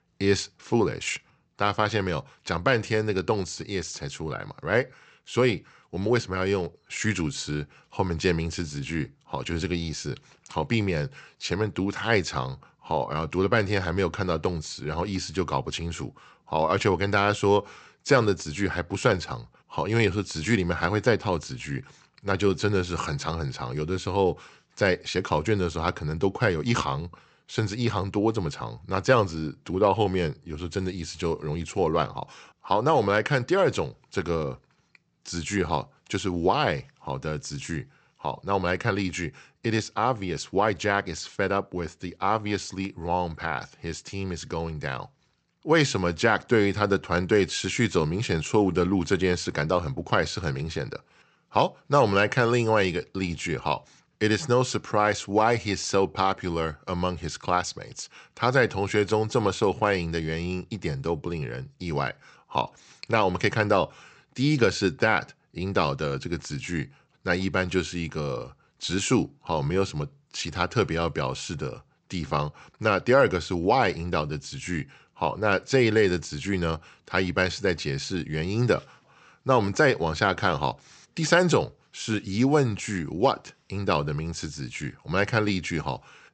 is foolish。大家发现没有？讲半天那个动词 is 才出来嘛，right？所以，我们为什么要用虚主词后面接名词子句？好，就是这个意思，好避免前面读太长，好，然后读了半天还没有看到动词，然后意思就搞不清楚。好，而且我跟大家说，这样的子句还不算长，好，因为有时候子句里面还会再套子句。那就真的是很长很长，有的时候在写考卷的时候，它可能都快有一行，甚至一行多这么长。那这样子读到后面，有时候真的意思就容易错乱哈。好，那我们来看第二种这个子句哈，就是 why 好的子句。好，那我们来看例句：It is obvious why Jack is fed up with the obviously wrong path his team is going down。为什么 Jack 对于他的团队持续走明显错误的路这件事感到很不快，是很明显的。好，那我们来看另外一个例句哈。It is no surprise why he is so popular among his classmates。他在同学中这么受欢迎的原因一点都不令人意外。好，那我们可以看到，第一个是 that 引导的这个子句，那一般就是一个植树。好，没有什么其他特别要表示的地方。那第二个是 why 引导的子句，好，那这一类的子句呢，它一般是在解释原因的。那我们再往下看哈。第三种是疑问句 what 引导的名词子句。我们来看例句哈